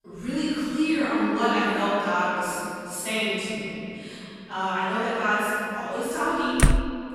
really clear on what I felt God was saying to me. Uh I know that God's always talking.